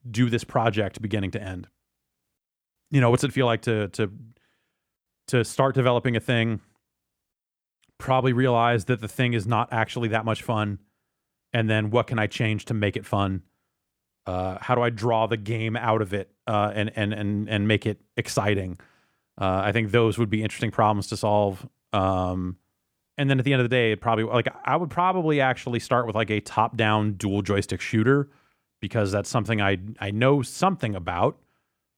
do this project beginning to end?" You know, what's it feel like to to to start developing a thing, probably realize that the thing is not actually that much fun. And then, what can I change to make it fun? Uh, how do I draw the game out of it uh, and and and and make it exciting? Uh, I think those would be interesting problems to solve. Um, and then, at the end of the day, it probably like I would probably actually start with like a top-down dual joystick shooter because that's something I I know something about